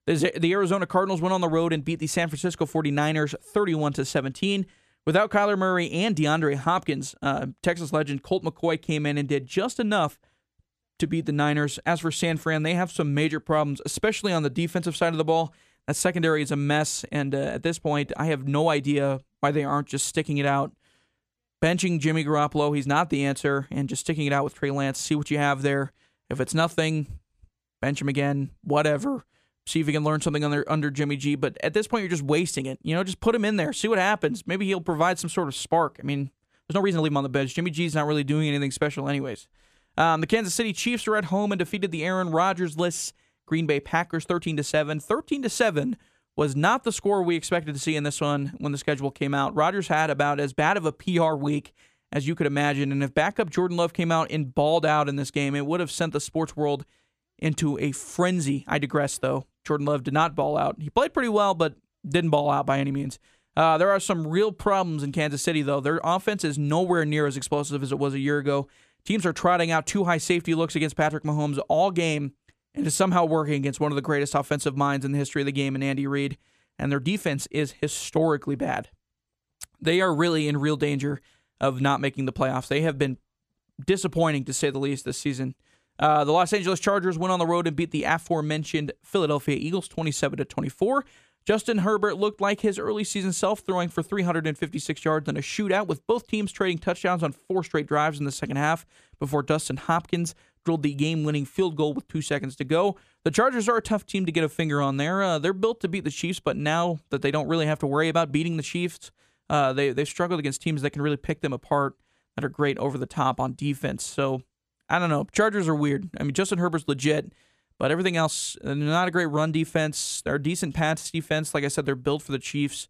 The Arizona Cardinals went on the road and beat the San Francisco 49ers 31 to 17. Without Kyler Murray and DeAndre Hopkins, uh, Texas legend Colt McCoy came in and did just enough to beat the Niners. As for San Fran, they have some major problems, especially on the defensive side of the ball. That secondary is a mess. And uh, at this point, I have no idea why they aren't just sticking it out. Benching Jimmy Garoppolo, he's not the answer. And just sticking it out with Trey Lance, see what you have there. If it's nothing, bench him again. Whatever. See if you can learn something under, under Jimmy G. But at this point, you're just wasting it. You know, just put him in there. See what happens. Maybe he'll provide some sort of spark. I mean, there's no reason to leave him on the bench. Jimmy G's not really doing anything special, anyways. Um, the Kansas City Chiefs are at home and defeated the Aaron Rodgers list. Green Bay Packers 13 to 7, 13 to 7 was not the score we expected to see in this one when the schedule came out. Rodgers had about as bad of a PR week as you could imagine and if backup Jordan Love came out and balled out in this game, it would have sent the sports world into a frenzy. I digress though. Jordan Love did not ball out. He played pretty well but didn't ball out by any means. Uh, there are some real problems in Kansas City though. Their offense is nowhere near as explosive as it was a year ago. Teams are trotting out two high safety looks against Patrick Mahomes all game and is somehow working against one of the greatest offensive minds in the history of the game in andy reid and their defense is historically bad they are really in real danger of not making the playoffs they have been disappointing to say the least this season uh, the los angeles chargers went on the road and beat the aforementioned philadelphia eagles 27-24 justin herbert looked like his early season self throwing for 356 yards in a shootout with both teams trading touchdowns on four straight drives in the second half before dustin hopkins Drilled the game-winning field goal with two seconds to go. The Chargers are a tough team to get a finger on there. Uh, they're built to beat the Chiefs, but now that they don't really have to worry about beating the Chiefs, uh, they they struggled against teams that can really pick them apart that are great over the top on defense. So, I don't know. Chargers are weird. I mean, Justin Herbert's legit, but everything else, they're not a great run defense. They're a decent pass defense. Like I said, they're built for the Chiefs,